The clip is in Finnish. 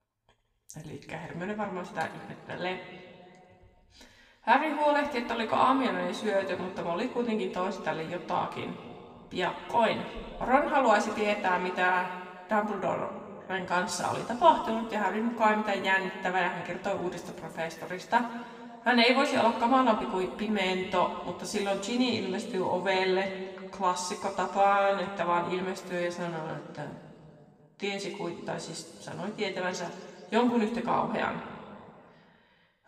Eli Hermione varmaan sitä ihmettelee. Harry huolehti, että oliko aamiana ja syöty, mutta oli kuitenkin toisi tälle jotakin. Piakkoin. Ron haluaisi tietää, mitä Dumbledoren kanssa oli tapahtunut ja Harry mukaan mitä jännittävää ja hän kertoi uudesta professorista. Hän ei voisi olla kamalampi kuin Pimento, mutta silloin Ginny ilmestyy ovelle klassikkotapaan, että vaan ilmestyy ja sanoo, että tiesi kuin, tai siis sanoi tietävänsä jonkun yhtä kauhean.